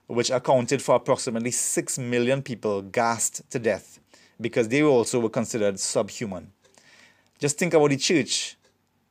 which accounted for approximately six million people gassed to death because they also were considered subhuman. Just think about the church